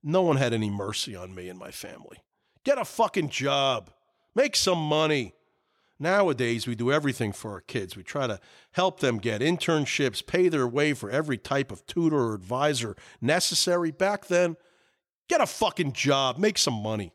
no one had any mercy on me and my family. Get a fucking job! Make some money!" Nowadays, we do everything for our kids. We try to help them get internships, pay their way for every type of tutor or advisor necessary back then. Get a fucking job, make some money.